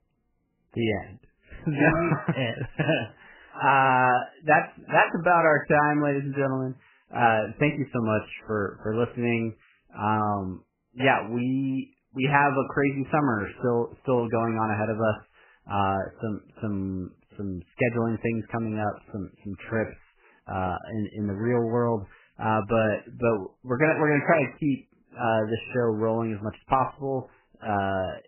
The end. The end. uh, that's that's about our time, ladies and gentlemen. Uh, thank you so much for for listening. Um, yeah, we. We have a crazy summer still still going on ahead of us. Uh, some some some scheduling things coming up. Some some trips uh, in in the real world. Uh, but but we're gonna we're gonna try to keep uh, the show rolling as much as possible.